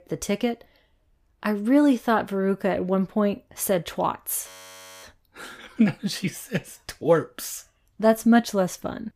the ticket, I really thought Veruca at one point said twats. No, she says twerps. That's much less fun.